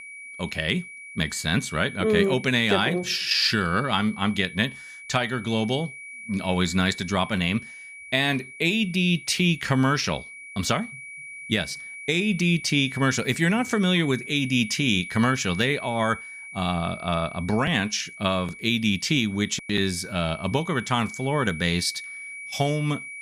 okay? Makes sense, right? Okay, mm, OpenAI, sure, I'm I'm getting it. Tiger Global, always nice to drop a name, and ADT Commercial. I'm sorry, yes, ADT Commercial. If you're not familiar with ADT Commercial, they are uh, a branch of ADT, which is uh, a Boca Raton, Florida-based home